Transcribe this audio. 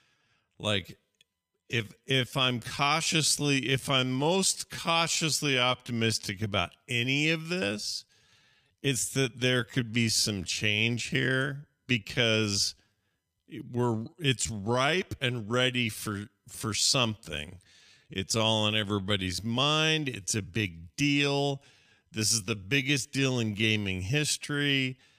Like if if I'm cautiously, if I'm most cautiously optimistic about any of this, it's that there could be some change here because we're it's ripe and ready for for something. It's all in everybody's mind. It's a big deal. This is the biggest deal in gaming history.